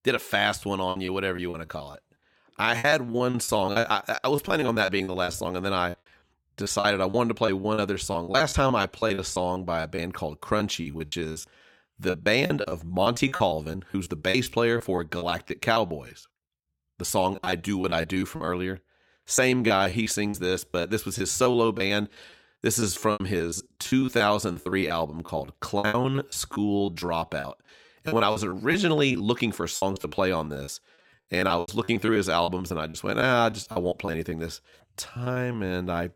did a fast one on you, whatever you want to call it. I had one song. I, I, I was planning on that being the last song, and then I decided I wanted to play one other song. Last time I played a song by a band called Crunchy, which is the band of Monty Colvin, who's the bass player for Galactic Cowboys. The song I Do What I Do from earlier. Same guy, he sings this, but this was his solo band. This is from his 2003 album called Clown School Dropout. And when I was originally looking for songs to play on this, and I was looking through his albums, and I just went, ah, just, I won't play anything this time. And I